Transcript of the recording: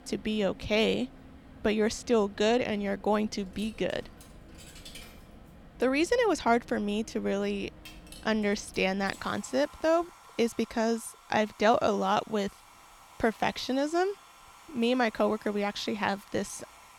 to be okay, but you're still good and you're going to be good. The reason it was hard for me to really understand that concept, though, is because I've dealt a lot with perfectionism. Me and my coworker, we actually have this